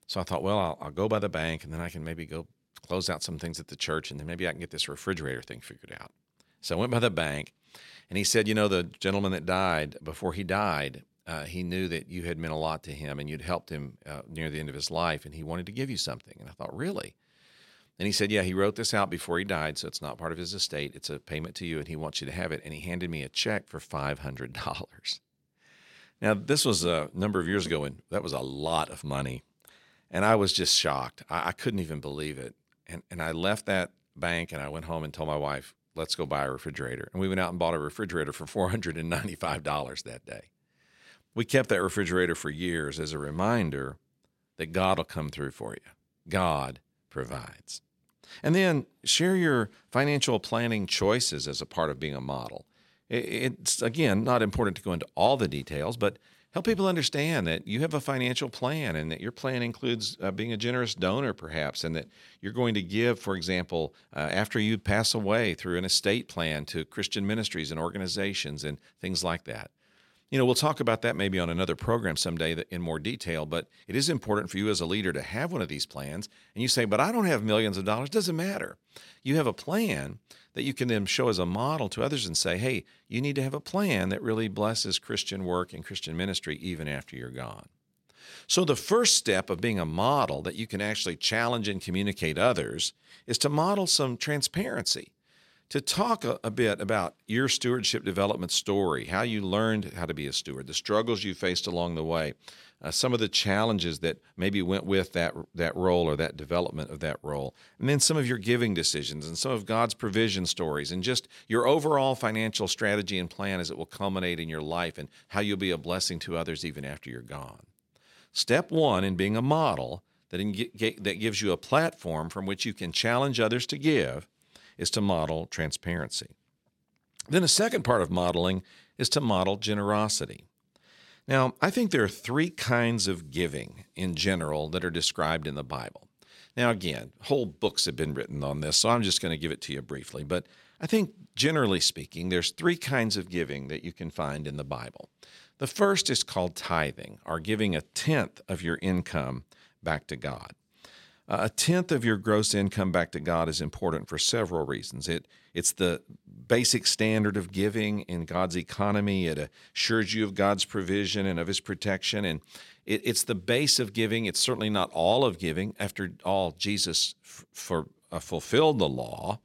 So I thought, Well, I'll, I'll go by the bank and then I can maybe go close out some things at the church and then maybe I can get this refrigerator thing figured out. So I went by the bank and he said, You know, the gentleman that died before he died, uh, he knew that you had meant a lot to him and you'd helped him uh, near the end of his life and he wanted to give you something. And I thought, Really? And he said, Yeah, he wrote this out before he died, so it's not part of his estate. It's a payment to you, and he wants you to have it. And he handed me a check for $500. Now, this was a number of years ago, and that was a lot of money. And I was just shocked. I couldn't even believe it. And, and I left that bank, and I went home and told my wife, Let's go buy a refrigerator. And we went out and bought a refrigerator for $495 that day. We kept that refrigerator for years as a reminder that God will come through for you, God provides. And then share your financial planning choices as a part of being a model. It's, again, not important to go into all the details, but help people understand that you have a financial plan and that your plan includes being a generous donor, perhaps, and that you're going to give, for example, after you pass away through an estate plan to Christian ministries and organizations and things like that you know we'll talk about that maybe on another program someday in more detail but it is important for you as a leader to have one of these plans and you say but i don't have millions of dollars it doesn't matter you have a plan that you can then show as a model to others and say hey you need to have a plan that really blesses christian work and christian ministry even after you're gone so the first step of being a model that you can actually challenge and communicate others is to model some transparency to talk a bit about your stewardship development story, how you learned how to be a steward, the struggles you faced along the way, uh, some of the challenges that maybe went with that, that role or that development of that role, and then some of your giving decisions and some of God's provision stories and just your overall financial strategy and plan as it will culminate in your life and how you'll be a blessing to others even after you're gone. Step one in being a model that, get, get, that gives you a platform from which you can challenge others to give. Is to model transparency. Then a second part of modeling is to model generosity. Now, I think there are three kinds of giving in general that are described in the Bible. Now, again, whole books have been written on this, so I'm just going to give it to you briefly. But I think, generally speaking, there's three kinds of giving that you can find in the Bible. The first is called tithing, or giving a tenth of your income back to God. A tenth of your gross income back to God is important for several reasons. It, it's the basic standard of giving in God's economy. It assures you of God's provision and of his protection. And it, it's the base of giving. It's certainly not all of giving. After all, Jesus f- for, uh, fulfilled the law.